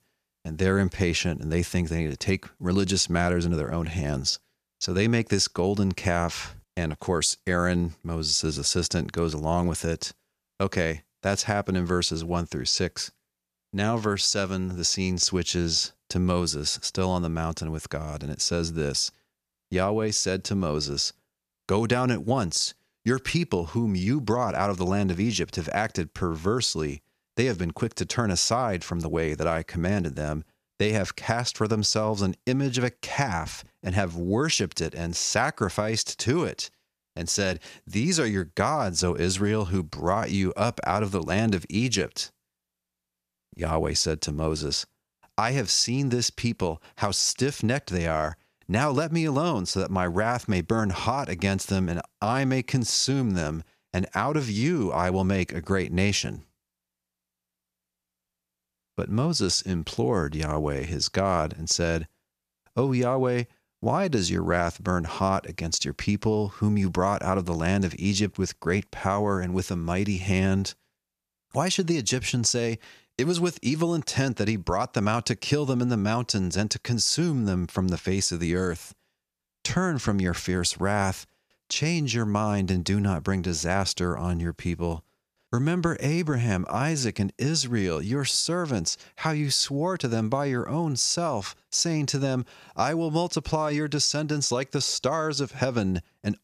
and they're impatient and they think they need to take religious matters into their own hands. So they make this golden calf. And of course, Aaron, Moses' assistant, goes along with it. Okay, that's happened in verses 1 through 6. Now, verse 7, the scene switches to Moses still on the mountain with God, and it says this Yahweh said to Moses, Go down at once. Your people, whom you brought out of the land of Egypt, have acted perversely. They have been quick to turn aside from the way that I commanded them. They have cast for themselves an image of a calf, and have worshiped it and sacrificed to it, and said, These are your gods, O Israel, who brought you up out of the land of Egypt. Yahweh said to Moses, I have seen this people, how stiff necked they are. Now let me alone, so that my wrath may burn hot against them, and I may consume them, and out of you I will make a great nation. But Moses implored Yahweh his God and said, O Yahweh, why does your wrath burn hot against your people, whom you brought out of the land of Egypt with great power and with a mighty hand? Why should the Egyptians say, It was with evil intent that he brought them out to kill them in the mountains and to consume them from the face of the earth? Turn from your fierce wrath, change your mind, and do not bring disaster on your people. Remember Abraham, Isaac, and Israel, your servants, how you swore to them by your own self, saying to them, I will multiply your descendants like the stars of heaven, and